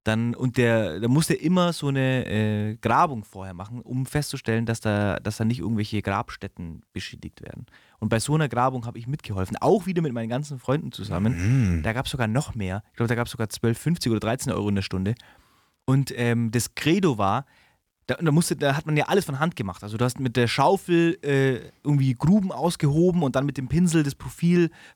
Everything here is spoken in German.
dann und der, der muss der immer so eine äh, Grabung vorher machen um festzustellen dass da dass da nicht irgendwelche Grabstätten beschädigt werden und bei so einer Grabung habe ich mitgeholfen auch wieder mit meinen ganzen Freunden zusammen mhm. da gab es sogar noch mehr ich glaube da gab es sogar 12 50 oder 13 euro in der stunde und ähm, das Credo war da, musste, da hat man ja alles von Hand gemacht. Also du hast mit der Schaufel äh, irgendwie Gruben ausgehoben und dann mit dem Pinsel das Profil